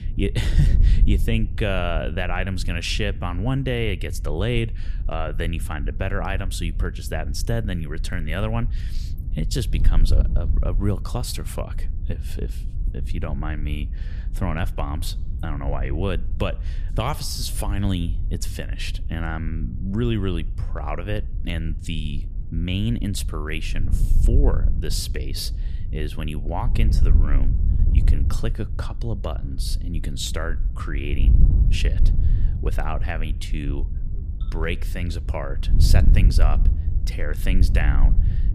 you you think uh, that item's going to ship on one day, it gets delayed, uh, then you find a better item, so you purchase that instead, then you return the other one, it just becomes a, a, a real clusterfuck if if if you don't mind me throwing f bombs i don't know why you would but the office is finally it's finished and i'm really really proud of it and the main inspiration for this space is when you walk into the room you can click a couple of buttons and you can start creating shit without having to break things apart set things up tear things down